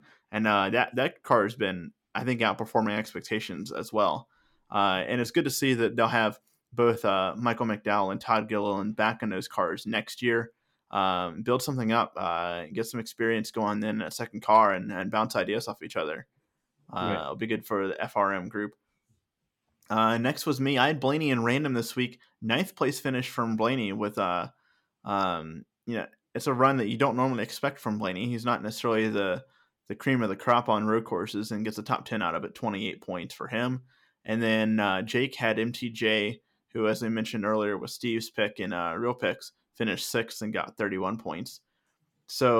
and uh, that that car has been, I think, outperforming expectations as well. Uh, and it's good to see that they'll have both uh, Michael McDowell and Todd Gillen back in those cars next year. Um, build something up, uh, get some experience, going on then a second car, and, and bounce ideas off each other. Uh, right. It'll be good for the FRM group. Uh, next was me i had blaney in random this week ninth place finish from blaney with a uh, um, you know, it's a run that you don't normally expect from blaney he's not necessarily the the cream of the crop on road courses and gets a top 10 out of it 28 points for him and then uh, jake had mtj who as i mentioned earlier was steve's pick in uh, real picks finished sixth and got 31 points so